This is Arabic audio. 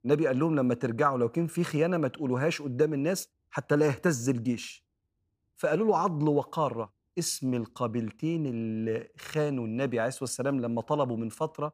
النبي قال لهم لما ترجعوا لو كان في خيانة ما تقولوهاش قدام الناس حتى لا يهتز الجيش فقالوا له عضل وقارة اسم القابلتين اللي خانوا النبي عليه الصلاة والسلام لما طلبوا من فترة